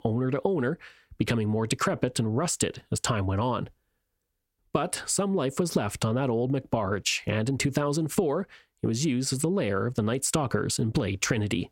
owner to owner, becoming more decrepit and rusted as time went on. But some life was left on that old McBarge, and in 2004 it was used as the lair of the Night Stalkers in Blade Trinity.